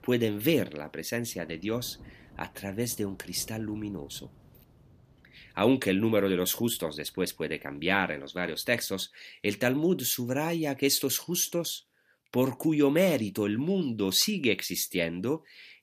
pueden ver la presencia de Dios a través de un cristal luminoso. Aunque el número de los justos después puede cambiar en los varios textos, el Talmud subraya que estos justos, por cuyo mérito el mundo sigue existiendo,